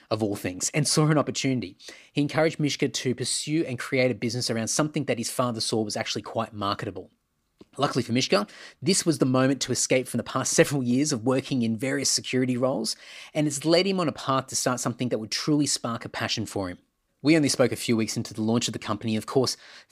of all things, and saw an opportunity. He encouraged Mishka to pursue and create a business around something that his father saw was actually quite marketable. Luckily for Mishka, this was the moment to escape from the past several years of working in various security roles, and it's led him on a path to start something that would truly spark a passion for him. We only spoke a few weeks into the launch of the company. Of course,